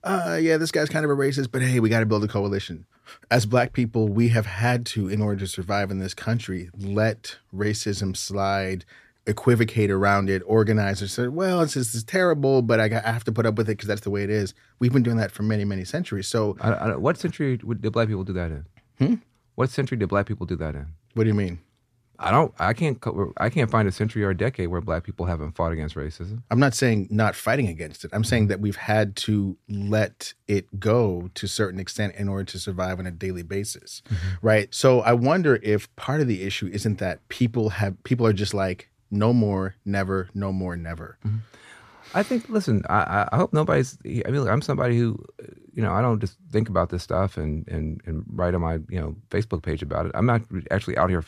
uh, yeah, this guy's kind of a racist, but hey, we got to build a coalition. As black people, we have had to, in order to survive in this country, let racism slide equivocate around it organizers say, well this is terrible but I, got, I have to put up with it because that's the way it is we've been doing that for many many centuries so I, I, what century would, did black people do that in hmm? what century did black people do that in what do you mean i don't i can't i can't find a century or a decade where black people haven't fought against racism i'm not saying not fighting against it i'm mm-hmm. saying that we've had to let it go to a certain extent in order to survive on a daily basis mm-hmm. right so i wonder if part of the issue isn't that people have people are just like no more, never, no more, never. I think, listen, I, I hope nobody's. I mean, look, I'm somebody who, you know, I don't just think about this stuff and, and, and write on my, you know, Facebook page about it. I'm not actually out here